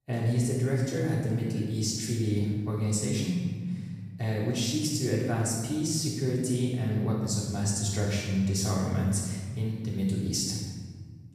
and he's the director at the middle east treaty organization uh, which seeks to advance peace, security, and weapons of mass destruction disarmament in the middle east.